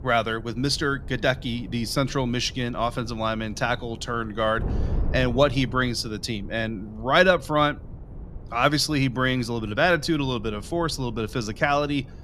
rather with mr gadecki the central michigan offensive lineman tackle turn guard and what he brings to the team and right up front obviously he brings a little bit of attitude a little bit of force a little bit of physicality